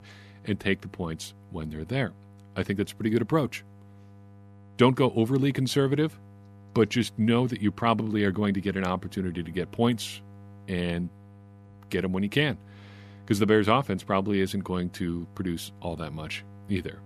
and take the points when they're there. I think that's a pretty good approach. Don't go overly conservative, but just know that you probably are going to get an opportunity to get points and get them when you can, because the Bears' offense probably isn't going to produce all that much. Either.